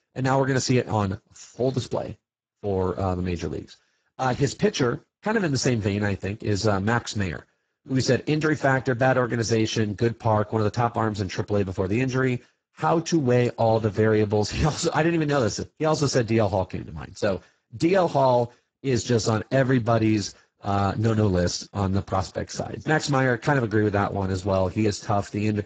And now we're going to see it on full display for uh, the major leagues. Uh, his pitcher, kind of in the same vein, I think, is uh, Max Mayer we said injury factor bad organization good park one of the top arms in aaa before the injury how to weigh all the variables he also i didn't even know this he also said dl hall came to mind so dl hall is just on everybody's uh, no-no list on the prospect side max meyer kind of agree with that one as well he is tough the end